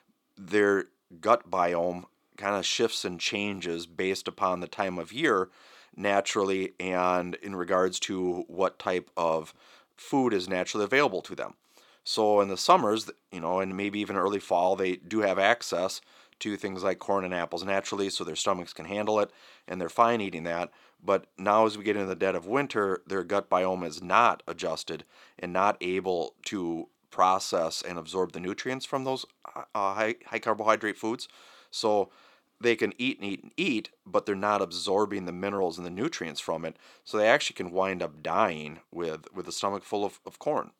their gut biome kind of shifts and changes based upon the time of year, naturally, and in regards to what type of food is naturally available to them. So, in the summers, you know, and maybe even early fall, they do have access to things like corn and apples naturally so their stomachs can handle it and they're fine eating that but now as we get into the dead of winter their gut biome is not adjusted and not able to process and absorb the nutrients from those uh, high, high carbohydrate foods so they can eat and eat and eat but they're not absorbing the minerals and the nutrients from it so they actually can wind up dying with with a stomach full of, of corn